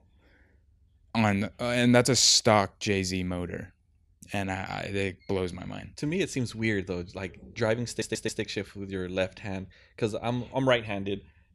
on uh, and that's a stock JZ motor, and I, I it blows my mind. To me, it seems weird though, like driving stick shift with your left hand, because I'm I'm right handed,